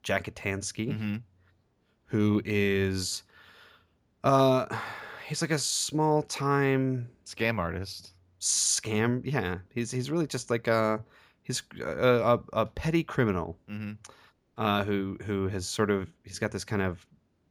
jakatansky mm-hmm. who is uh he's like a small time scam artist scam yeah he's he's really just like a he's a, a, a petty criminal mm-hmm. Uh, who who has sort of he's got this kind of